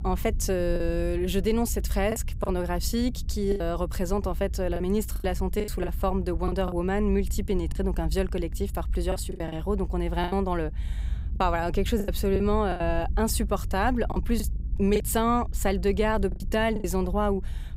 En fait, euh, je dénonce cette fresque pornographique qui euh, représente en fait la ministre de la Santé sous la forme de Wonder Woman multipénétrée, donc un viol collectif par plusieurs super-héros. Donc, on est vraiment dans le enfin, voilà quelque chose d'absolument euh, insupportable en plus médecins, salles de garde, hôpital, des endroits où,